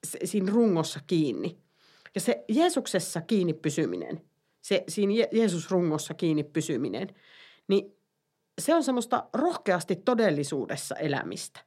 se, siinä rungossa kiinni. Ja se Jeesuksessa kiinni pysyminen, se siinä rungossa kiinni pysyminen, niin se on semmoista rohkeasti todellisuudessa elämistä.